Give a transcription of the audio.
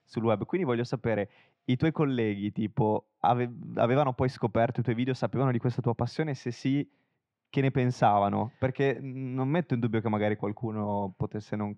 sul web quindi voglio sapere i tuoi colleghi tipo ave, avevano poi scoperto i tuoi video sapevano di questa tua passione e se sì che ne pensavano perché non metto in dubbio che magari qualcuno potesse non